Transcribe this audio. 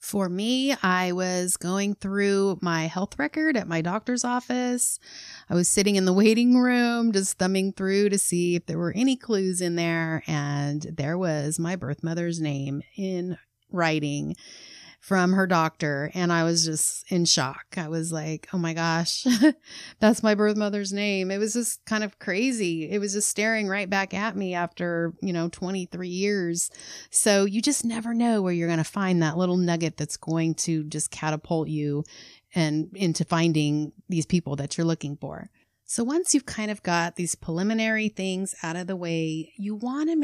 For me, I was going through my health record at my doctor's office. I was sitting in the waiting room, just thumbing through to see if there were any clues in there. And there was my birth mother's name in writing from her doctor and i was just in shock i was like oh my gosh that's my birth mother's name it was just kind of crazy it was just staring right back at me after you know 23 years so you just never know where you're going to find that little nugget that's going to just catapult you and into finding these people that you're looking for so once you've kind of got these preliminary things out of the way you want to